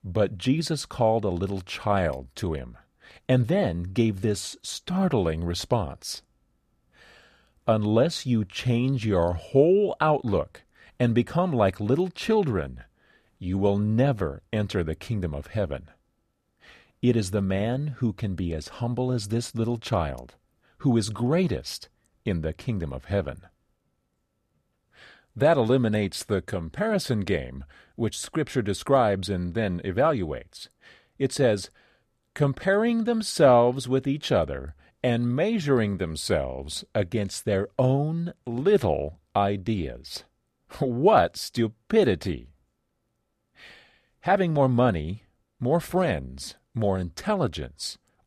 But Jesus called a little child to him, and then gave this startling response, Unless you change your whole outlook and become like little children, you will never enter the kingdom of heaven. It is the man who can be as humble as this little child, who is greatest, In the kingdom of heaven. That eliminates the comparison game, which Scripture describes and then evaluates. It says, comparing themselves with each other and measuring themselves against their own little ideas. What stupidity! Having more money, more friends, more intelligence,